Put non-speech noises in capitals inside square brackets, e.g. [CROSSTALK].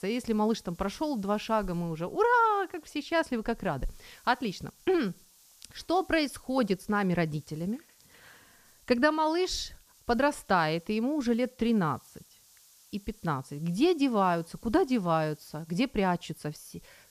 если малыш там прошел два шага мы уже ура как все счастливы как рады отлично [КЛЁЖИ] что происходит с нами родителями когда малыш подрастает и ему уже лет 13 и 15 где деваются куда деваются где прячутся все